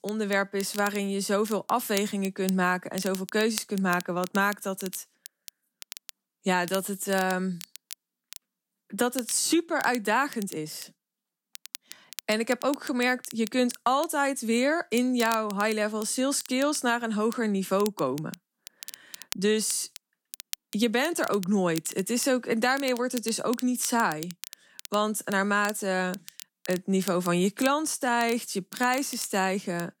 onderwerp is. Waarin je zoveel afwegingen kunt maken. En zoveel keuzes kunt maken. Wat maakt dat het... Ja, dat het... Uh, dat het super uitdagend is. En ik heb ook gemerkt: je kunt altijd weer in jouw high-level sales skills naar een hoger niveau komen. Dus je bent er ook nooit. Het is ook, en daarmee wordt het dus ook niet saai. Want naarmate het niveau van je klant stijgt, je prijzen stijgen,